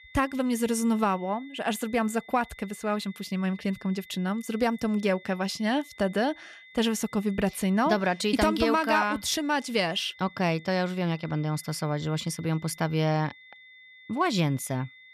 tak we mnie zrezygnowało, że aż zrobiłam zakładkę, wysyłałam się później moim klientką dziewczynom. Zrobiłam tą giełkę właśnie wtedy, też wysokowibracyjną. Dobra, czyli to mi giełka... pomaga utrzymać, wiesz... Okej, okay, to ja już wiem, jak ja będę ją stosować, że właśnie sobie ją postawię w łazience.